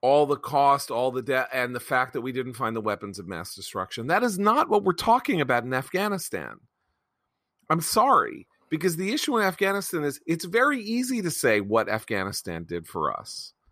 all the cost, all the debt, and the fact that we didn't find the weapons of mass destruction. That is not what we're talking about in Afghanistan. I'm sorry, because the issue in Afghanistan is it's very easy to say what Afghanistan did for us.